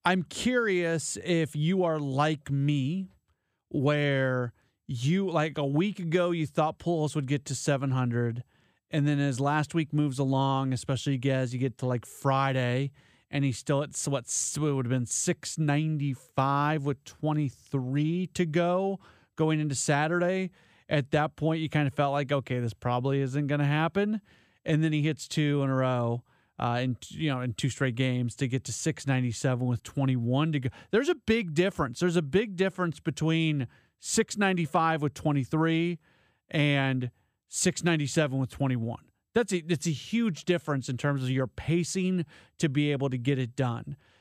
I'm curious if you are like me. Where you like a week ago, you thought pulls would get to 700, and then as last week moves along, especially as you get to like Friday and he's still at what it would have been 695 with 23 to go going into Saturday. At that point, you kind of felt like, okay, this probably isn't gonna happen, and then he hits two in a row. Uh, in, you know in two straight games to get to 697 with 21 to go, there's a big difference. There's a big difference between 695 with 23 and 697 with 21. That's a, it's a huge difference in terms of your pacing to be able to get it done